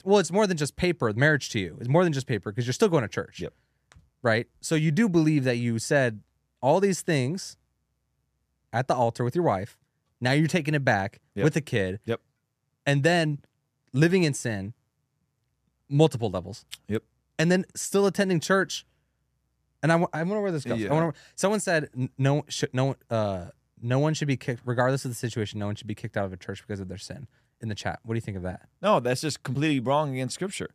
well it's more than just paper marriage to you it's more than just paper cuz you're still going to church yep right so you do believe that you said all these things at the altar with your wife now you're taking it back yep. with a kid yep and then living in sin multiple levels yep and then still attending church and I, I wonder where this comes from. Yeah. Someone said, no should, no, uh, no one should be kicked, regardless of the situation, no one should be kicked out of a church because of their sin in the chat. What do you think of that? No, that's just completely wrong against scripture.